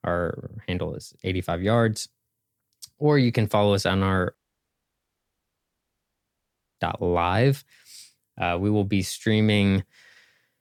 Our handle is eighty five yards, or you can follow us on our yardslive uh, We will be streaming